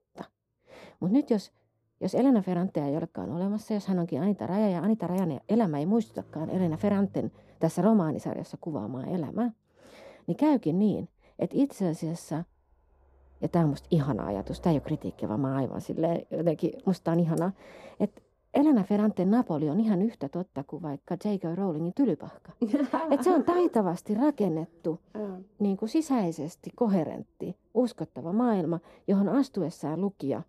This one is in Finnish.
Mutta nyt jos jos Elena Ferrante ei olekaan olemassa, jos hän onkin Anita Raja ja Anita Rajan elämä ei muistutakaan Elena Ferranten tässä romaanisarjassa kuvaamaa elämää, niin käykin niin, että itse asiassa, ja tämä on musta ihana ajatus, tämä ei ole kritiikkiä, vaan mä aivan silleen, jotenkin musta on ihana, että Elena Ferranten Napoli on ihan yhtä totta kuin vaikka J.K. Rowlingin tylypahka. Että se on taitavasti rakennettu niin kuin sisäisesti koherentti, uskottava maailma, johon astuessaan lukija